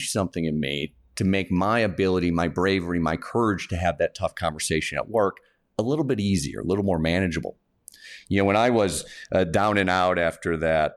something in me to make my ability, my bravery, my courage to have that tough conversation at work a little bit easier, a little more manageable. You know, when I was uh, down and out after